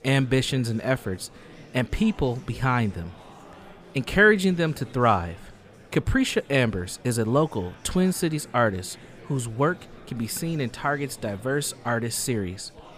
ambitions, and efforts, and people behind them, encouraging them to thrive. Capricia Ambers is a local Twin Cities artist whose work can be seen in Target's Diverse Artist series.